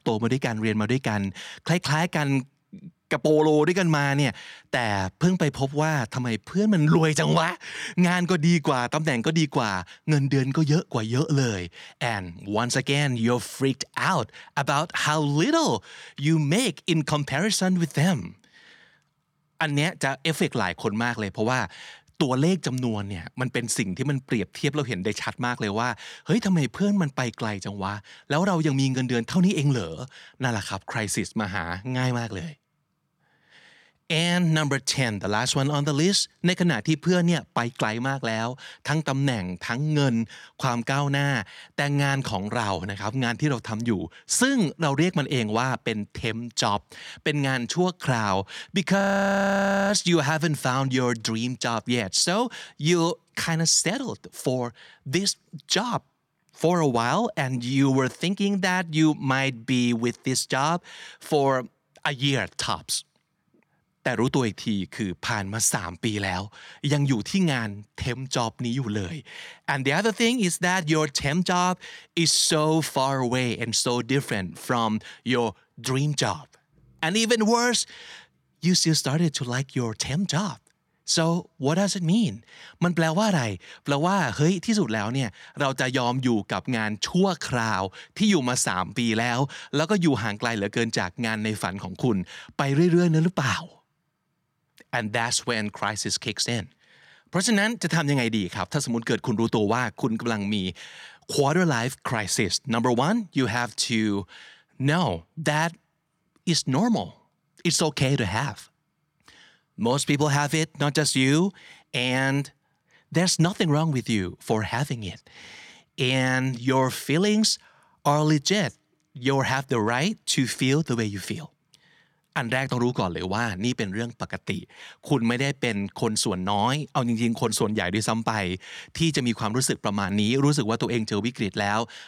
โตมาด้วยกันเรียนมาด้วยกันคล้ายๆกันกับโปโลด้วยกันมาเนี่ยแต่เพิ่งไปพบว่าทําไมเพื่อนมันรวยจังวะงานก็ดีกว่าตําแหน่งก็ดีกว่าเงินเดือนก็เยอะกว่าเยอะเลย And once again you're freaked out about how little you make in comparison with them อันเนี้ยจะเอฟเฟกหลายคนมากเลยเพราะว่าตัวเลขจํานวนเนี่ยมันเป็นสิ่งที่มันเปรียบเทียบเราเห็นได้ชัดมากเลยว่าเฮ้ยทําไมเพื่อนมันไปไกลจังวะแล้วเรายังมีเงินเดือนเท่านี้เองเหรอนั่นแหละครับครซิสมาหาง่ายมากเลย And number 10 the last one on the list, ในขณะที่เพื่อนเนี่ยไปไกลมากแล้วทั้งตำแหน่งทั้งเงินความก้าวหน้าแต่งานของเรานะครับงานที่เราทำอยู่ซึ่งเราเรียกมันเองว่าเป็นเทมจ j อบเป็นงานชั่วคราว because you haven't found your dream job yet so you kind of settled for this job for a while and you were thinking that you might be with this job for a year tops รู้ตัวอีกทีคือผ่านมา3ปีแล้วยังอยู่ที่งานเทมจอบนี้อยู่เลย And the other thing is that your temp job is so far away and so different from your dream job and even worse you still started to like your temp job so what does it mean มันแปลว่าอะไรแปลว่าเฮ้ยที่สุดแล้วเนี่ยเราจะยอมอยู่กับงานชั่วคราวที่อยู่มา3ปีแล้วแล้วก็อยู่ห่างไกลเหลือเกินจากงานในฝันของคุณไปเรื่อยๆเอนอะหรือเปล่า And that's when crisis kicks in. Quarter life crisis. Number one, you have to know that it's normal. It's okay to have. Most people have it, not just you. And there's nothing wrong with you for having it. And your feelings are legit. You have the right to feel the way you feel. อันแรกต้องรู้ก่อนเลยว่านี่เป็นเรื่องปกติคุณไม่ได้เป็นคนส่วนน้อยเอาจริงๆคนส่วนใหญ่ด้วยซ้ําไปที่จะมีความรู้สึกประมาณนี้รู้สึกว่าตัวเองเจอวิกฤตแล้ว